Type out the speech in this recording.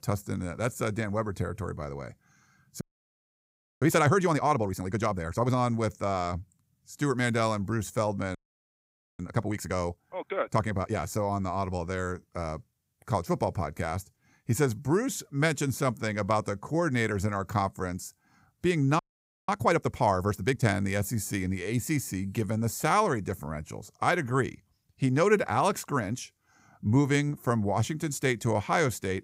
Tustin. Uh, that's uh, Dan Weber territory, by the way. So he said, I heard you on the Audible recently. Good job there. So I was on with uh, Stuart Mandel and Bruce Feldman a couple weeks ago. Oh, good. Talking about, yeah. So on the Audible their uh, college football podcast, he says, Bruce mentioned something about the coordinators in our conference. Being not quite up to par versus the Big Ten, the SEC, and the ACC, given the salary differentials. I'd agree. He noted Alex Grinch moving from Washington State to Ohio